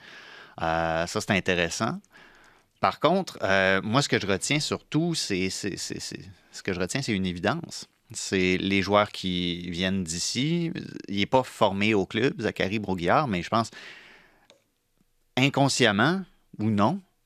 Euh, ça, c'est intéressant. Par contre, euh, moi, ce que je retiens surtout, c'est, c'est, c'est, c'est ce que je retiens, c'est une évidence. C'est les joueurs qui viennent d'ici. Il n'est pas formé au club, Zachary Broguiard, mais je pense, inconsciemment ou non,